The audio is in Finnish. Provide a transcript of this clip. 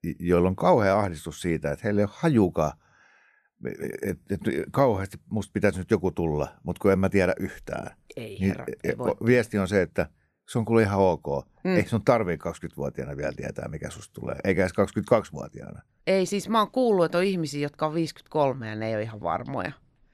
joilla on kauhea ahdistus siitä, että heillä ei ole hajuka, että kauheasti musta pitäisi nyt joku tulla, mutta kun en mä tiedä yhtään. Ei, niin, ei ko- Viesti on se, että se on kyllä ihan ok. Mm. Ei on tarve 20-vuotiaana vielä tietää, mikä susta tulee, eikä edes 22-vuotiaana. Ei, siis mä oon kuullut, että on ihmisiä, jotka on 53 ja ne ei ole ihan varmoja.